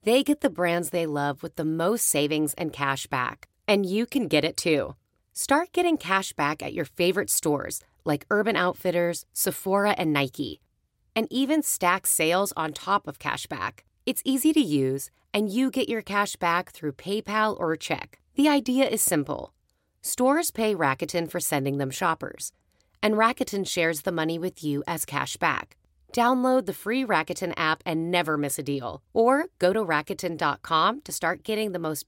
They get the brands they love with the most savings and cash back. And you can get it too. Start getting cash back at your favorite stores like Urban Outfitters, Sephora, and Nike. And even stack sales on top of cashback. It's easy to use and you get your cash back through PayPal or check. The idea is simple. Stores pay Rakuten for sending them shoppers, and Rakuten shares the money with you as cash back. Download the free Rakuten app and never miss a deal, or go to rakuten.com to start getting the most